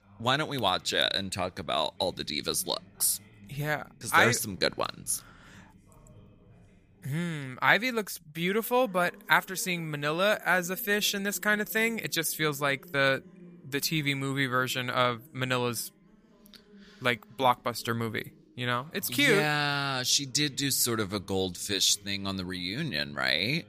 why don't we watch it and talk about all the diva's looks? Yeah, cuz there I, are some good ones. Hmm, Ivy looks beautiful, but after seeing Manila as a fish and this kind of thing, it just feels like the the TV movie version of Manila's like blockbuster movie. You know, it's cute. Yeah, she did do sort of a goldfish thing on the reunion, right?